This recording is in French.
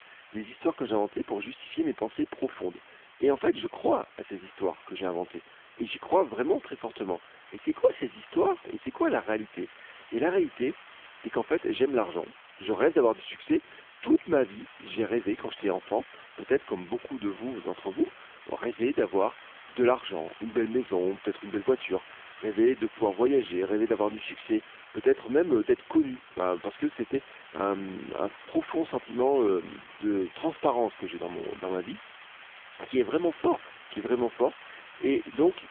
des histoires que j'ai inventées pour justifier mes pensées profondes. Et en fait, je crois à ces histoires que j'ai inventées. Et j'y crois vraiment très fortement. Et c'est quoi ces histoires Et c'est quoi la réalité Et la réalité, c'est qu'en fait, j'aime l'argent. Je rêve d'avoir du succès. Toute ma vie, j'ai rêvé quand j'étais enfant, peut-être comme beaucoup de vous d'entre vous, rêvé d'avoir de l'argent, une belle maison, peut-être une belle voiture, rêvé de pouvoir voyager, rêvé d'avoir du succès, peut-être même d'être connu, parce que c'était un, un profond sentiment de transparence que j'ai dans mon dans ma vie. Qui est vraiment fort, qui est vraiment fort. Et donc,